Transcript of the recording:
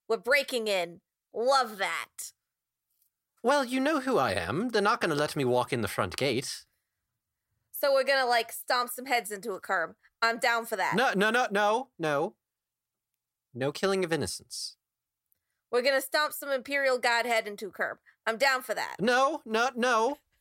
we're breaking in love that well you know who i am they're not going to let me walk in the front gate so we're going to like stomp some heads into a curb i'm down for that no no no no no no killing of innocents we're going to stomp some imperial godhead into a curb i'm down for that no no no